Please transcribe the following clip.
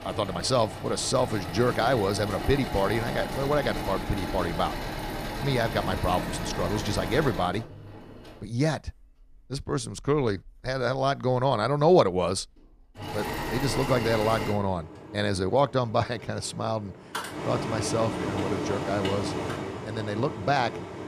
I thought to myself, what a selfish jerk I was having a pity party. And I got, what, what I got to pity party about. I mean, yeah, I've got my problems and struggles, just like everybody. But yet, this person was clearly had, had a lot going on. I don't know what it was, but they just looked like they had a lot going on. And as they walked on by, I kind of smiled and thought to myself, you yeah, know, what a jerk I was. And then they looked back